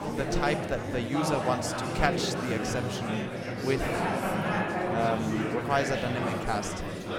the type that the user wants to catch the exception with. Um, requires a dynamic cast,